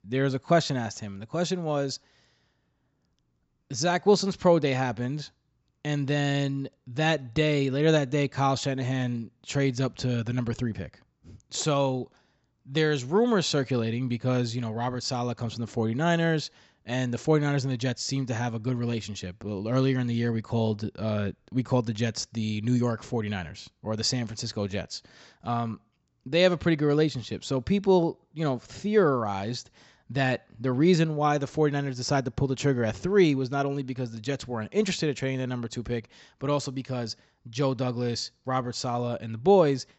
there was a question asked him. And the question was: Zach Wilson's pro day happened, and then that day, later that day, Kyle Shanahan trades up to the number three pick. So. There's rumors circulating because you know Robert Sala comes from the 49ers, and the 49ers and the Jets seem to have a good relationship. Earlier in the year, we called uh, we called the Jets the New York 49ers or the San Francisco Jets. Um, they have a pretty good relationship. So people, you know, theorized that the reason why the 49ers decided to pull the trigger at three was not only because the Jets weren't interested in trading their number two pick, but also because Joe Douglas, Robert Sala, and the boys